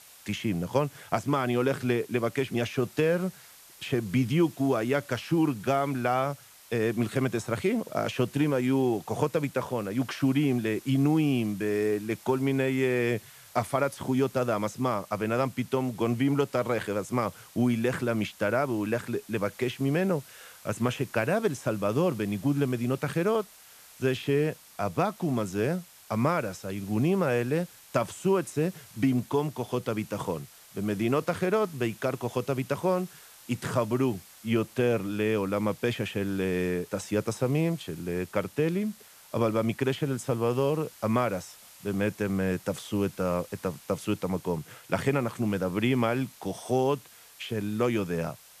90, נכון? אז מה, אני הולך לבקש מהשוטר, שבדיוק הוא היה קשור גם למלחמת אזרחים? השוטרים היו, כוחות הביטחון היו קשורים לעינויים, לכל מיני הפרת זכויות אדם, אז מה, הבן אדם פתאום גונבים לו את הרכב, אז מה, הוא ילך למשטרה והוא ילך לבקש ממנו? אז מה שקרה ולסלבדור, בניגוד למדינות אחרות, זה שהוואקום הזה, אמר אז, הארגונים האלה, תפסו את זה במקום כוחות הביטחון. במדינות אחרות, בעיקר כוחות הביטחון, התחברו יותר לעולם הפשע של תעשיית הסמים, של קרטלים, אבל במקרה של אל סלבדור, אמר אז, באמת הם תפסו את המקום. לכן אנחנו מדברים על כוחות של לא יודע,